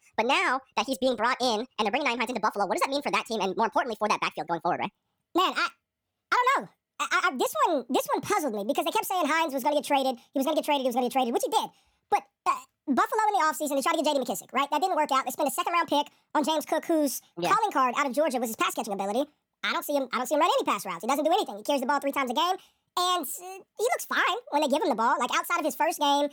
but now that he's being brought in and they're bringing Naeem Hines into Buffalo, what does that mean for that team and more importantly for that backfield going forward, right? Man, I I don't know. I, I this one this one puzzled me because they kept saying Hines was gonna get traded. He was gonna get traded. He was gonna get traded, which he did. But uh, Buffalo in the offseason, they tried to get JD McKissick, right? That didn't work out. They spent a second-round pick on James Cook, whose yeah. calling card out of Georgia was his pass catching ability. I don't see him, I don't see him run any pass routes. He doesn't do anything. He carries the ball three times a game. And uh, he looks fine when they give him the ball. Like outside of his first game,